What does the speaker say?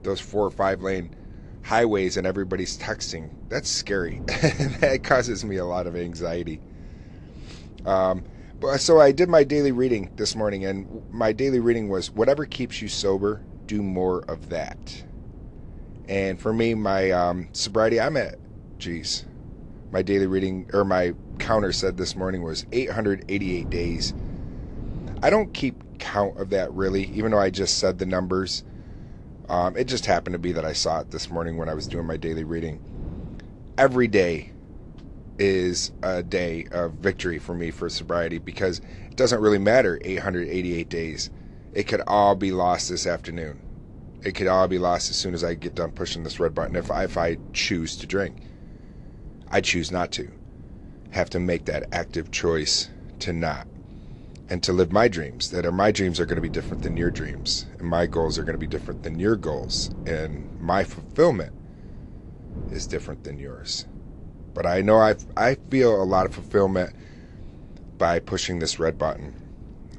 those four or five lane. Highways and everybody's texting. That's scary. that causes me a lot of anxiety. Um, but so I did my daily reading this morning, and my daily reading was whatever keeps you sober. Do more of that. And for me, my um, sobriety. I'm at jeez. My daily reading or my counter said this morning was 888 days. I don't keep count of that really, even though I just said the numbers. Um, it just happened to be that I saw it this morning when I was doing my daily reading. Every day is a day of victory for me for sobriety because it doesn't really matter 888 days. It could all be lost this afternoon. It could all be lost as soon as I get done pushing this red button. If, if I choose to drink, I choose not to. Have to make that active choice to not. And to live my dreams, that are my dreams are going to be different than your dreams. And my goals are going to be different than your goals. And my fulfillment is different than yours. But I know I, I feel a lot of fulfillment by pushing this red button,